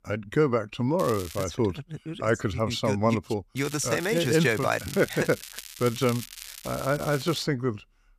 I'd go back tomorrow if That's I thought ridiculous. I could have some you're, wonderful. You're the same uh, age as Joe Biden. but um, I, I just think that